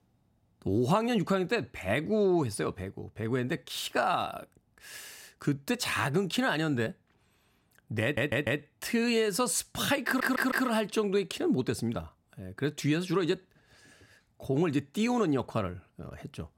5학년 6학년 때 배구 했어요. 배구 배구 했는데 키가 그때 작은 키는 아니었는데, 네트에서 스파이크를 할 정도의 키는 못됐습니다 그래서 뒤에서 주로 이제 공을 이제 띄우는 역할을 했죠.